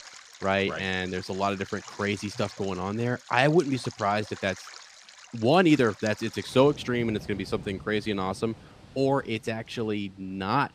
right? And there's a lot of different crazy stuff going on there. I wouldn't be surprised if that's one, either that's it's so extreme and it's gonna be something crazy and awesome, or it's actually not